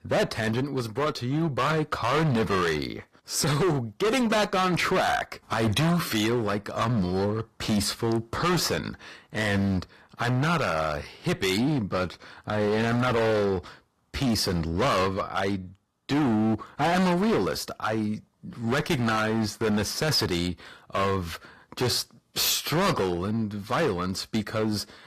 that tangent was brought to you by carnivory so, getting back on track, I do feel like a more peaceful person. And I'm not a hippie, but I, and I'm not all peace and love. I do. I'm a realist. I recognize the necessity of just. Struggle and violence because